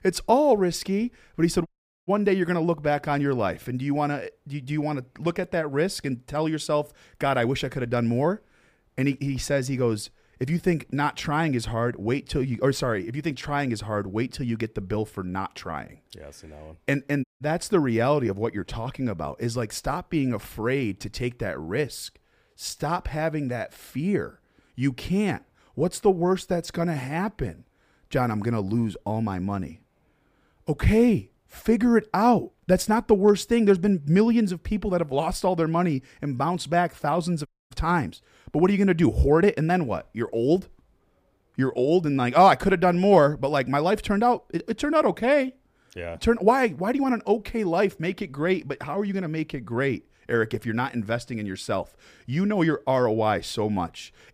It's all risky. But he said, one day you're going to look back on your life and do you want to, do you want to look at that risk and tell yourself, God, I wish I could have done more. And he, he says, he goes, if you think not trying is hard, wait till you or sorry, if you think trying is hard, wait till you get the bill for not trying. Yes, yeah, no one. And and that's the reality of what you're talking about. Is like stop being afraid to take that risk. Stop having that fear. You can't. What's the worst that's gonna happen? John, I'm gonna lose all my money. Okay. Figure it out. That's not the worst thing. There's been millions of people that have lost all their money and bounced back thousands of times. But what are you going to do? Hoard it and then what? You're old. You're old and like, oh, I could have done more. But like, my life turned out. It, it turned out okay. Yeah. Turn. Why? Why do you want an okay life? Make it great. But how are you going to make it great, Eric? If you're not investing in yourself, you know your ROI so much.